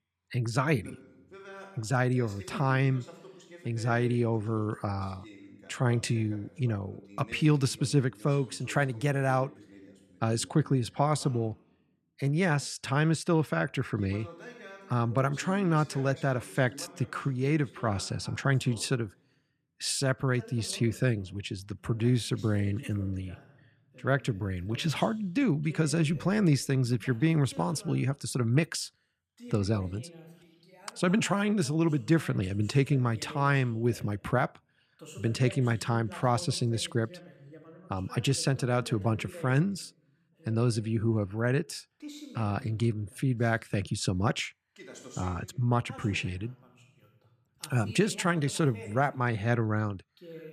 anxiety anxiety over time anxiety over uh, trying to you know appeal to specific folks and trying to get it out uh, as quickly as possible and yes time is still a factor for me um, but i'm trying not to let that affect the creative process i'm trying to sort of separate these two things which is the producer brain and the director brain which is hard to do because as you plan these things if you're being responsible you have to sort of mix those elements so i've been trying this a little bit differently i've been taking my time with my prep i've been taking my time processing the script um, i just sent it out to a bunch of friends and those of you who have read it uh, and given feedback thank you so much uh, it's much appreciated I'm just trying to sort of wrap my head around